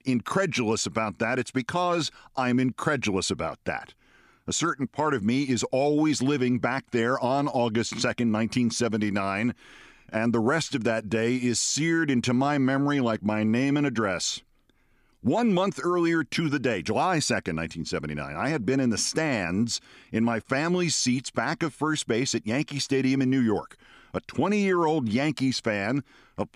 incredulous about that, it's because I'm incredulous about that. A certain part of me is always living back there on August 2nd, 1979, and the rest of that day is seared into my memory like my name and address. One month earlier to the day, July 2nd, 1979, I had been in the stands in my family's seats back of first base at Yankee Stadium in New York, a 20 year old Yankees fan,